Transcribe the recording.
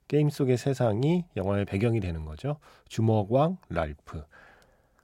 게임 속의 세상이 영화의 배경이 되는 거죠 주먹왕 랄프